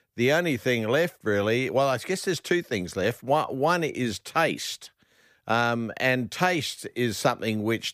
The only thing left, really, well, I guess there's two things left. One, is taste, um, and taste is something which